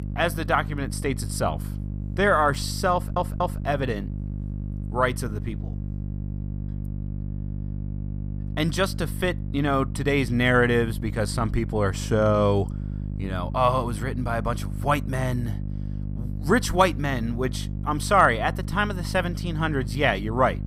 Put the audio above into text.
as the document states itself there are self-evident rights of the people. And just to fit, you know, today's narratives because some people are so, you know, oh, it was written by a bunch of white men, rich white men, which I'm sorry, at the time of the 1700s, yeah, you're right.